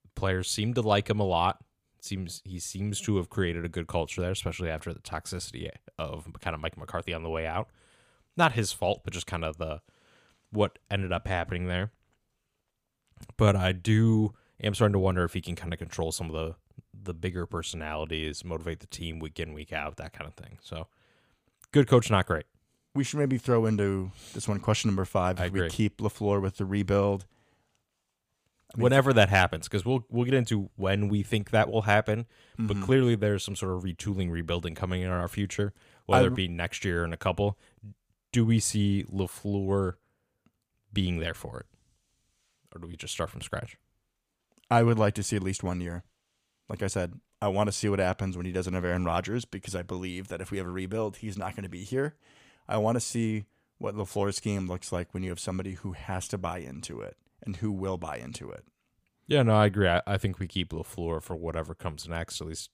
players seem to like him a lot seems he seems to have created a good culture there especially after the toxicity of kind of mike mccarthy on the way out not his fault but just kind of the what ended up happening there but i do am starting to wonder if he can kind of control some of the the bigger personalities motivate the team week in week out that kind of thing so good coach not great we should maybe throw into this one question number five if I agree. we keep lafleur with the rebuild I mean, Whenever that happens, because we'll, we'll get into when we think that will happen, but mm-hmm. clearly there's some sort of retooling, rebuilding coming in our future, whether I, it be next year or in a couple. Do we see LeFleur being there for it? Or do we just start from scratch? I would like to see at least one year. Like I said, I want to see what happens when he doesn't have Aaron Rodgers, because I believe that if we have a rebuild, he's not going to be here. I want to see what LeFleur's game looks like when you have somebody who has to buy into it. And who will buy into it? Yeah, no, I agree. I, I think we keep LeFleur for whatever comes next, at least